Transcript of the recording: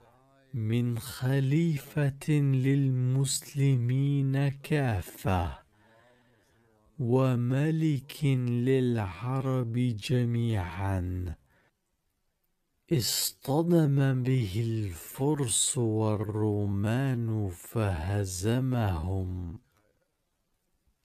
من خليفه للمسلمين كافه وملك للعرب جميعا اصطدم به الفرس والرومان فهزمهم